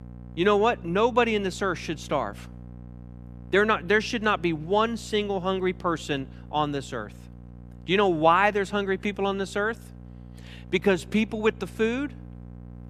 you know what? Nobody in this earth should starve. Not, there should not be one single hungry person on this earth. Do you know why there's hungry people on this earth? Because people with the food